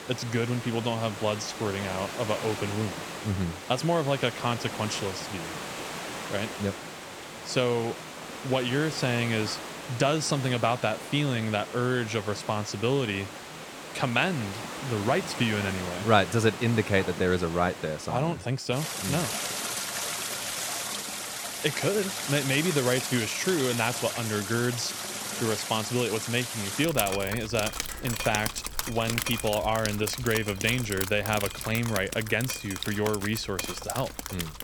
It's good when people don't have blood squirting out of an open wound. Mm-hmm. That's more of like a consequentialist view, right? Yep. So, what you're saying is, does something about that feeling, that urge of responsibility, Commend the rights view in any way, right? Does it indicate that there is a right there? Somewhere? I don't think so. Mm. No, it could. Maybe the rights view is true, and that's what undergirds your responsibility. What's making you feel that way is that, in fact, when people are in this grave of danger, they have a claim right against you for your resources to help.